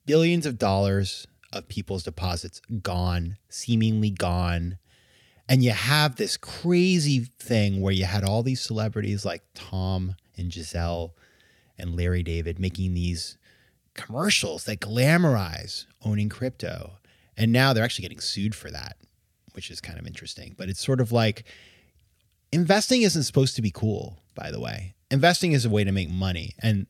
Billions of dollars of people's deposits gone, seemingly gone. And you have this crazy thing where you had all these celebrities like Tom and Giselle and Larry David making these commercials that glamorize owning crypto. And now they're actually getting sued for that which is kind of interesting but it's sort of like investing isn't supposed to be cool by the way investing is a way to make money and